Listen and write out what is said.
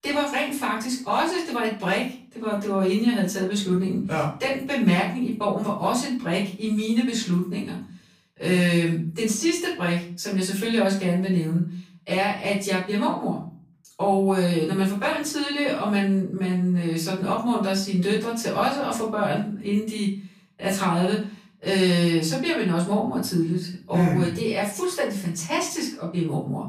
det var rent faktisk også, det var et brik. Det var, det var inden jeg havde taget beslutningen. Ja. Den bemærkning i bogen var også en brik i mine beslutninger. Øh, den sidste brik, som jeg selvfølgelig også gerne vil nævne, er, at jeg bliver mormor. Og øh, når man får børn tidligt, og man, man øh, sådan opmunter sine døtre til også at få børn, inden de er 30 Øh, så bliver man jo også mormor tidligt. Og mm. øh, det er fuldstændig fantastisk at blive mormor.